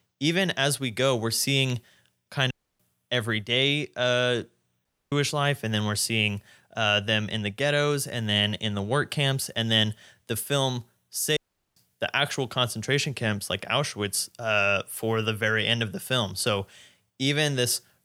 even as we go, we're seeing kind everyday uh, Jewish life and then we're seeing uh, them in the ghettos and then in the work camps. And then the film saves. The actual concentration camps like Auschwitz uh, for the very end of the film. So even this